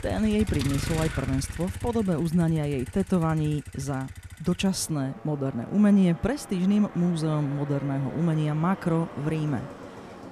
Ten jej priniesol aj prvenstvo v podobe uznania jej tetovaní za dočasné moderné umenie prestížným múzeom moderného umenia Macro v Ríme.